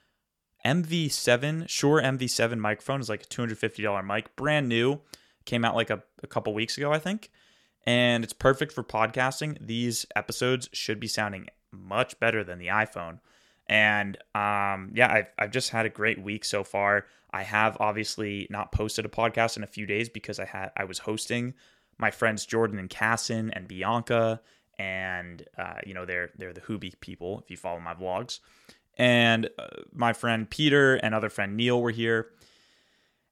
mv7 sure mv7 microphone is like a $250 mic brand new came out like a, a couple weeks ago i think and it's perfect for podcasting these episodes should be sounding much better than the iphone and um, yeah I've, I've just had a great week so far i have obviously not posted a podcast in a few days because i had i was hosting my friends Jordan and Cassin and Bianca and uh, you know they're they're the Hoobie people if you follow my vlogs and uh, my friend Peter and other friend Neil were here